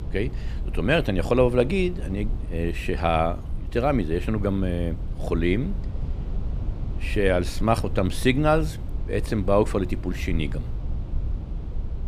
אוקיי? Okay? זאת אומרת, אני יכול לבוא ולהגיד, uh, שיתרה שה... מזה, יש לנו גם uh, חולים שעל סמך אותם סיגנלס בעצם באו כבר לטיפול שני גם,